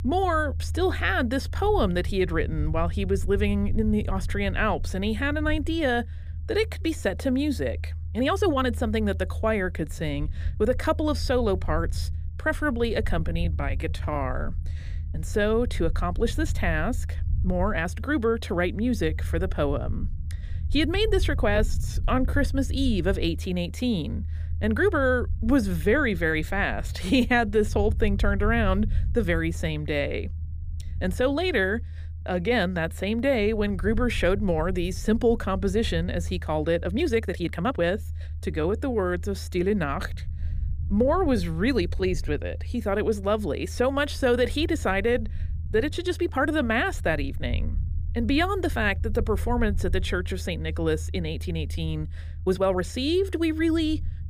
Moore still had this poem that he had written while he was living in the Austrian Alps, and he had an idea that it could be set to music. And he also wanted something that the choir could sing with a couple of solo parts, preferably accompanied by guitar. And so, to accomplish this task, Moore asked Gruber to write music for the poem. He had made this request on Christmas Eve of 1818, and Gruber was very, very fast. He had this whole thing turned around the very same day. And so, later, again that same day, when Gruber showed Moore the simple composition, as he called it, of music that he had come up with to go with the words of Stille Nacht. Moore was really pleased with it. He thought it was lovely, so much so that he decided that it should just be part of the Mass that evening. And beyond the fact that the performance at the Church of St. Nicholas in 1818 was well received, we really